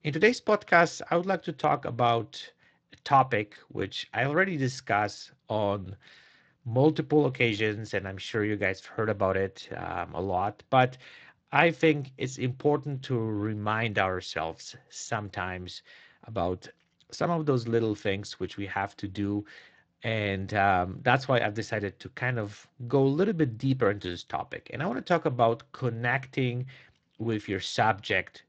In today's podcast, I would like to talk about a topic which I already discussed on multiple occasions, and I'm sure you guys have heard about it um, a lot. But I think it's important to remind ourselves sometimes about some of those little things which we have to do. And um, that's why I've decided to kind of go a little bit deeper into this topic. And I want to talk about connecting with your subject